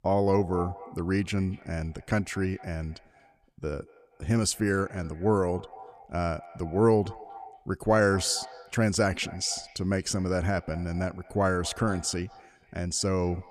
all over the region and the country and the hemisphere and the world uh, the world requires transactions to make some of that happen, and that requires currency. And so,